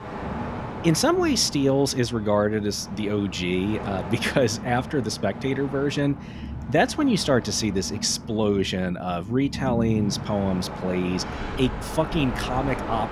In some ways, Steele's is regarded as the OG uh, because after the spectator version, that's when you start to see this explosion of retellings, poems, plays, a fucking comic